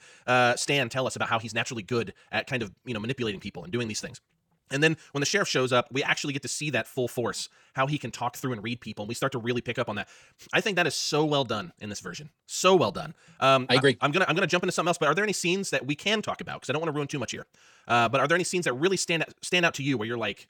stan tell us about how he's naturally good at kind of you know manipulating people and doing these things and then when the sheriff shows up we actually get to see that full force how he can talk through and read people and we start to really pick up on that. I think that is so well done in this version. So well done. Um I agree. I, I'm going to I'm going to jump into something else but are there any scenes that we can talk about cuz I don't want to ruin too much here. Uh but are there any scenes that really stand out stand out to you where you're like,